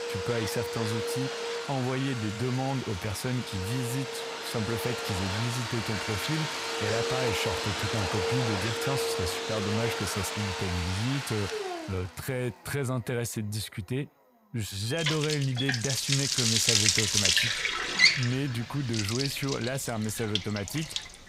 Tu peux avec certains outils envoyer des demandes aux personnes qui visitent, simple fait qu'ils aient visité ton profil. Et là, pareil, et shorter tout un copie de dire tiens, ce serait super dommage que ça se limite à une visite. Euh, euh, très très intéressé de discuter. J'adorais l'idée d'assumer que le message était automatique, mais du coup de jouer sur. Là, c'est un message automatique.